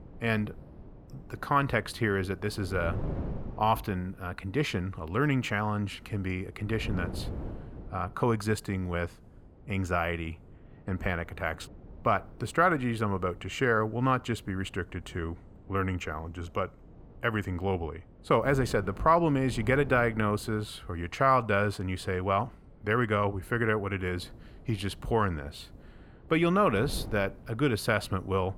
And the context here is that this is a often a condition, a learning challenge can be a condition that's uh, coexisting with anxiety and panic attacks but the strategies i'm about to share will not just be restricted to learning challenges but everything globally so as i said the problem is you get a diagnosis or your child does and you say well there we go we figured out what it is he's just poor in this but you'll notice that a good assessment will